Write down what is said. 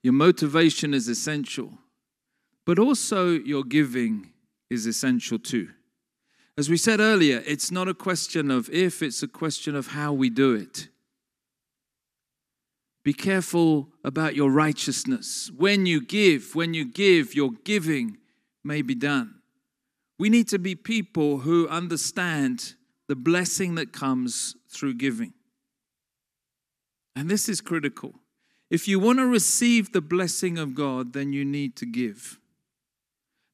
Your motivation is essential, but also your giving is essential too. As we said earlier, it's not a question of if, it's a question of how we do it. Be careful about your righteousness. When you give, when you give, your giving may be done. We need to be people who understand the blessing that comes through giving and this is critical if you want to receive the blessing of god then you need to give